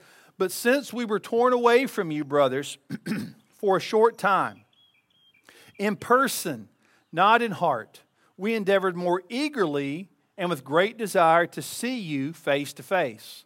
But since we were torn away from you, brothers, for a short time, in person, not in heart, we endeavored more eagerly and with great desire to see you face to face